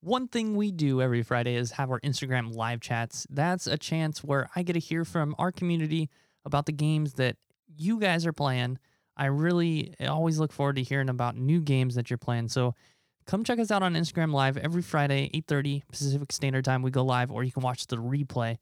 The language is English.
One thing we do every Friday is have our Instagram live chats. That's a chance where I get to hear from our community about the games that you guys are playing. I really always look forward to hearing about new games that you're playing. So come check us out on Instagram Live every Friday, 8:30 Pacific Standard Time. We go live or you can watch the replay.